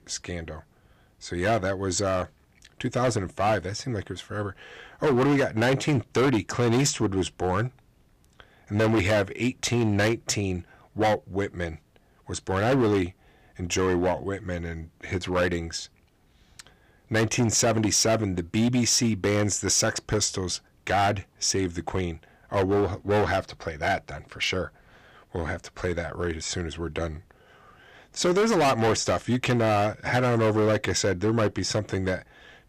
scandal so yeah that was uh 2005. That seemed like it was forever. Oh, what do we got? 1930. Clint Eastwood was born, and then we have 1819. Walt Whitman was born. I really enjoy Walt Whitman and his writings. 1977. The BBC bans the Sex Pistols. God save the Queen. Oh, we'll we'll have to play that then for sure. We'll have to play that right as soon as we're done. So there's a lot more stuff. You can uh, head on over. Like I said, there might be something that.